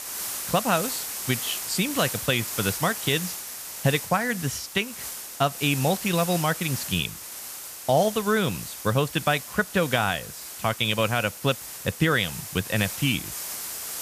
Clubhouse, which seemed like a place for the smart kids, had acquired the stink. Of a multi level marketing scheme. All the rooms were hosted by crypto guys talking about how to flip Ethereum with NFTs.